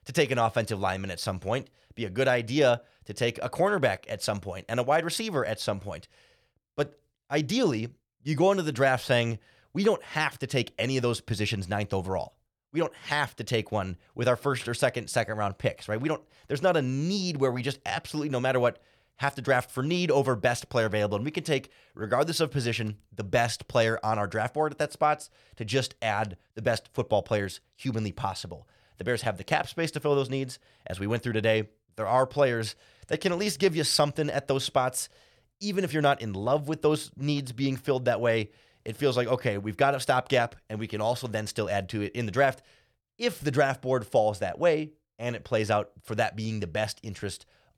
to take an offensive lineman at some point. It'd be a good idea to take a cornerback at some point and a wide receiver at some point. But ideally, you go into the draft saying we don't have to take any of those positions ninth overall we don't have to take one with our first or second second round picks right we don't there's not a need where we just absolutely no matter what have to draft for need over best player available and we can take regardless of position the best player on our draft board at that spots to just add the best football players humanly possible the bears have the cap space to fill those needs as we went through today there are players that can at least give you something at those spots even if you're not in love with those needs being filled that way it feels like, okay, we've got a stopgap and we can also then still add to it in the draft if the draft board falls that way and it plays out for that being the best interest